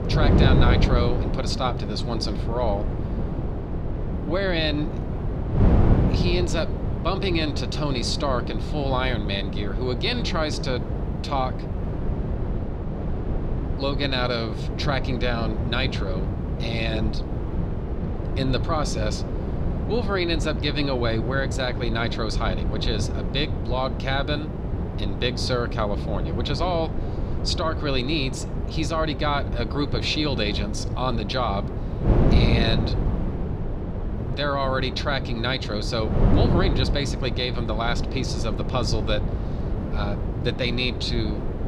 Track down Nitro and put a stop to this once and for all. Wherein he ends up bumping into Tony Stark in full Iron Man gear, who again tries to talk Logan out of tracking down Nitro. And in the process, Wolverine ends up giving away where exactly Nitro is hiding, which is a big log cabin in Big Sur, California, which is all. Stark really needs. He's already got a group of Shield agents on the job, and they're already tracking Nitro. So Wolverine just basically gave him the last pieces of the puzzle that uh, that they need to